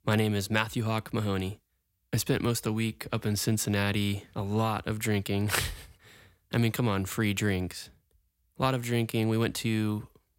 My name is Matthew Hawk Mahoney. I spent most of the week up in Cincinnati, a lot of drinking. I mean, come on, free drinks. A lot of drinking. We went to